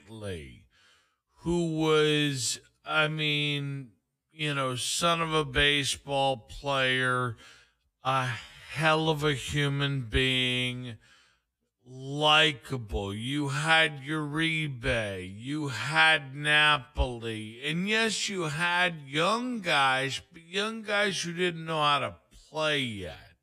who was I mean you know son of a baseball player, a hell of a human being, likable. You had Uribe, you had Napoli, and yes, you had young guys, but young guys who didn't know how to play yet,